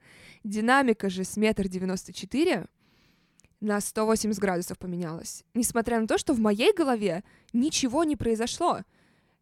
Динамика же с метр девяносто четыре. На 180 градусов поменялось. Несмотря на то, что в моей голове ничего не произошло.